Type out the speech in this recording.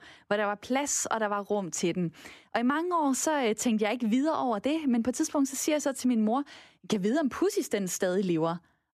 hvor der var plads og der var rum til den. Og i mange år så øh, tænkte jeg ikke videre over det, men på et tidspunkt så siger jeg så til min mor, kan jeg vide om Pussy den stadig lever?